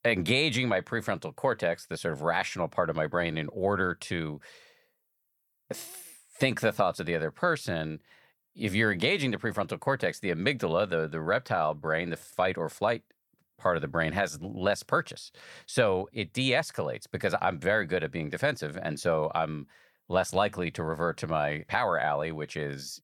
engaging my prefrontal cortex, the sort of rational part of my brain, in order to. Th- Think the thoughts of the other person. If you're engaging the prefrontal cortex, the amygdala, the, the reptile brain, the fight or flight part of the brain, has less purchase. So it de escalates because I'm very good at being defensive. And so I'm less likely to revert to my power alley, which is